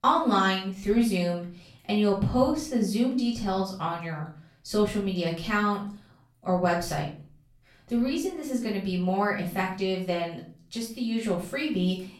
online through Zoom and you'll post the Zoom details on your social media account or website. The reason this is going to be more effective than just the usual freebie